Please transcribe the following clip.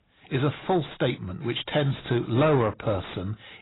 is a false statement which tends to lower a person